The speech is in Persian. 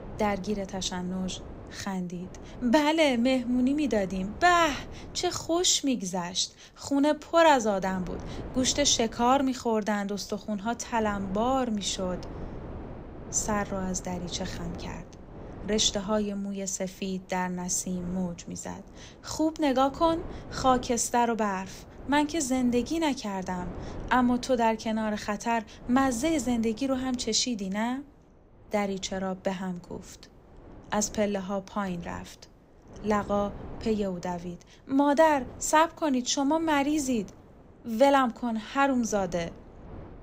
درگیر تشنج خندید. بله مهمونی میدادیم. به چه خوش میگذشت. خونه پر از آدم بود. گوشت شکار میخوردند. استخونها تلمبار میشد. سر را از دریچه خم کرد. رشته های موی سفید در نسیم موج می زد. خوب نگاه کن خاکستر و برف. من که زندگی نکردم اما تو در کنار خطر مزه زندگی رو هم چشیدی نه؟ دریچه را به هم کوفت. از پله ها پایین رفت. لقا پی او دوید. مادر سب کنید شما مریضید. ولم کن هر اون زاده.